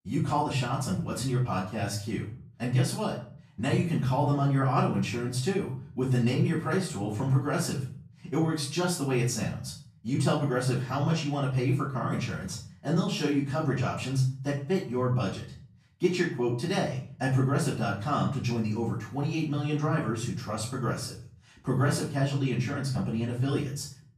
you call the shots on what's in your podcast queue. And guess what? Now you can call them on your auto insurance too with the Name Your Price tool from Progressive. It works just the way it sounds. You tell Progressive how much you want to pay for car insurance, and they'll show you coverage options that fit your budget. Get your quote today at progressive.com to join the over 28 million drivers who trust Progressive. Progressive Casualty Insurance Company and Affiliates.